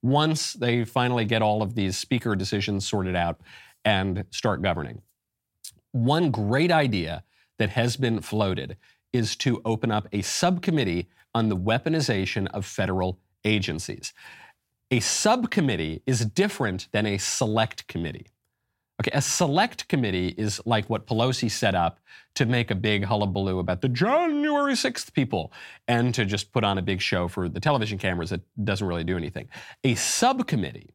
once they finally get all of these Speaker decisions sorted out and start governing? one great idea that has been floated is to open up a subcommittee on the weaponization of federal agencies a subcommittee is different than a select committee okay a select committee is like what pelosi set up to make a big hullabaloo about the january 6th people and to just put on a big show for the television cameras that doesn't really do anything a subcommittee